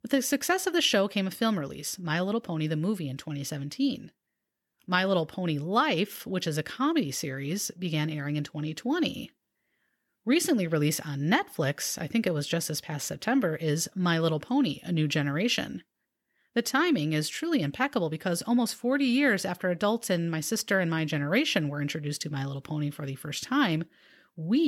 With the success of the show came a film release, My Little Pony the Movie, in 2017. My Little Pony Life, which is a comedy series, began airing in 2020. Recently released on Netflix, I think it was just this past September, is My Little Pony, a new generation. The timing is truly impeccable because almost 40 years after adults in my sister and my generation were introduced to My Little Pony for the first time, we